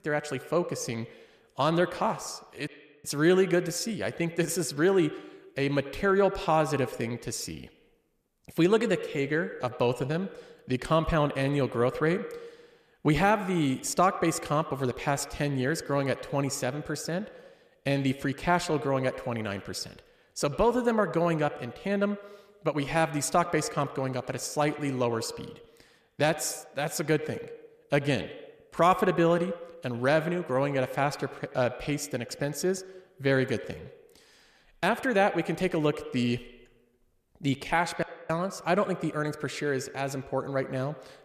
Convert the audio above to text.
they're actually focusing. On their costs. It's really good to see. I think this is really a material positive thing to see. If we look at the Kager of both of them, the compound annual growth rate, we have the stock-based comp over the past 10 years growing at 27% and the free cash flow growing at 29%. So both of them are going up in tandem, but we have the stock-based comp going up at a slightly lower speed. That's that's a good thing. Again, profitability. And revenue growing at a faster p- uh, pace than expenses, very good thing. After that, we can take a look at the, the cash balance. I don't think the earnings per share is as important right now.